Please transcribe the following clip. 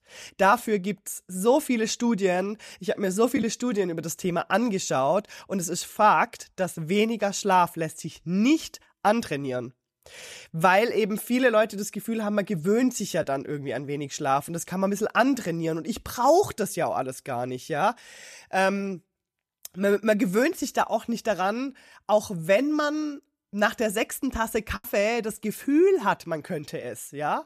Dafür gibt es so viele Studien. Ich habe mir so viele Studien über das Thema angeschaut und es ist Fakt, dass weniger Schlaf lässt sich nicht antrainieren. Weil eben viele Leute das Gefühl haben, man gewöhnt sich ja dann irgendwie ein wenig Schlafen. Das kann man ein bisschen antrainieren. Und ich brauche das ja auch alles gar nicht, ja. Ähm, man, man gewöhnt sich da auch nicht daran, auch wenn man nach der sechsten Tasse Kaffee das Gefühl hat, man könnte es, ja.